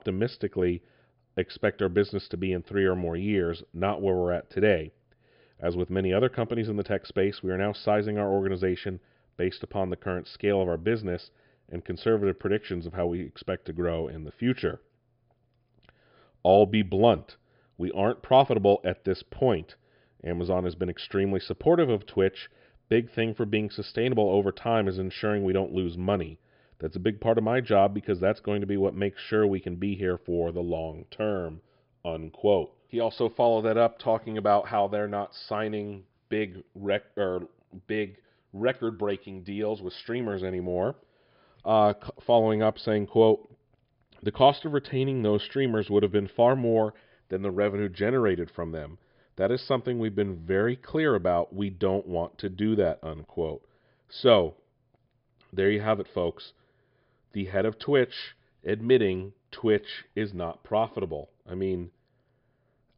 expect our business to be in three or more years, not where we're at today. As with many other companies in the tech space, we are now sizing our organization based upon the current scale of our business and conservative predictions of how we expect to grow in the future. All be blunt. We aren't profitable at this point. Amazon has been extremely supportive of Twitch. big thing for being sustainable over time is ensuring we don't lose money. That's a big part of my job because that's going to be what makes sure we can be here for the long term unquote. He also followed that up talking about how they're not signing big or rec- er, big record-breaking deals with streamers anymore, uh, c- following up saying quote, "The cost of retaining those streamers would have been far more than the revenue generated from them. That is something we've been very clear about. We don't want to do that, unquote. So, there you have it, folks. The head of Twitch admitting Twitch is not profitable. I mean,